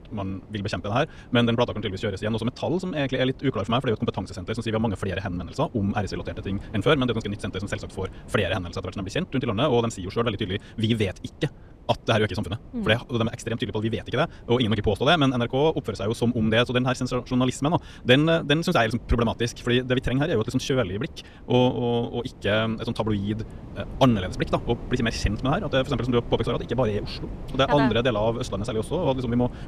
man vil bekjempe det her. Men den plata kan tydeligvis kjøres igjen med tall som egentlig er litt uklar for meg. for Det er jo et kompetansesenter som sier vi har mange flere henvendelser om RSR-relaterte ting enn før. men det er et ganske nytt senter som som selvsagt får flere henvendelser etter hvert den blir kjent rundt i landet og De sier jo sjøl veldig tydelig 'vi vet ikke at det her øker i samfunnet'. Mm. For det, og De er ekstremt tydelige på at vi vet ikke det, og ingen må ikke påstå det. Men NRK oppfører seg jo som om det. Så den her sensasjonalismen den, den syns jeg er liksom problematisk. fordi det vi trenger her, er jo et litt sånn kjølig blikk. Og, og, og ikke et sånn tabloid eh, annerledesblikk. Og bli mer kjent med det her. At det, for eksempel, som du har påpekt, Sara, at det ikke bare er Oslo og Det er andre deler av Østlandet særlig også. og liksom Vi må